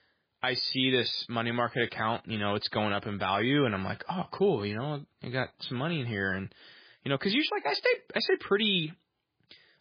I see this money market account, you know, it's going up in value, and I'm like, oh, cool, you know, I got some money in here, and you know, because usually, like, I stay, I stay pretty, I